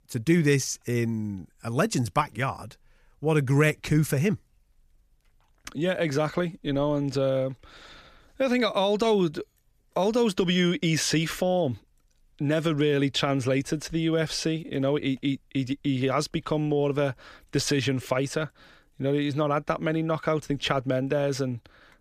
to do this in a legend's backyard, what a great coup for him! Yeah, exactly. You know, and uh, I think Aldo. Would, Aldo's WEC form never really translated to the UFC, you know. He, he, he, he has become more of a decision fighter. You know, he's not had that many knockouts I think Chad Mendes and